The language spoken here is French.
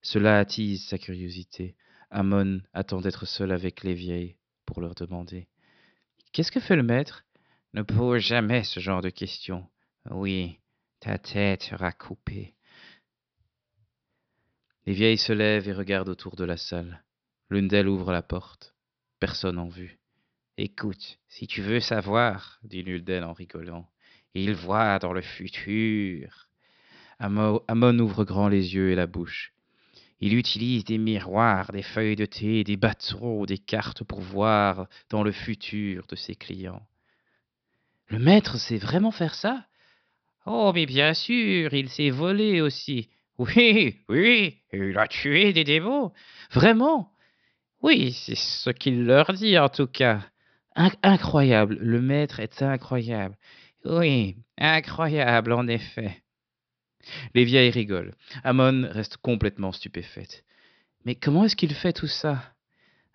Cela attise sa curiosité. Amon attend d'être seul avec les vieilles pour leur demander Qu'est-ce que fait le maître Ne pose jamais ce genre de questions. Oui, ta tête sera coupée. Les vieilles se lèvent et regardent autour de la salle. L'une d'elles ouvre la porte. Personne en vue. Écoute, si tu veux savoir, dit l'une en rigolant, il voit dans le futur. Amon ouvre grand les yeux et la bouche. Il utilise des miroirs, des feuilles de thé, des bateaux, des cartes pour voir dans le futur de ses clients. Le maître sait vraiment faire ça Oh. Mais bien sûr, il sait voler aussi. Oui, oui, il a tué des démons. Vraiment Oui, c'est ce qu'il leur dit en tout cas. In- incroyable, le maître est incroyable. Oui, incroyable en effet. Les vieilles rigolent. Amon reste complètement stupéfaite. Mais comment est-ce qu'il fait tout ça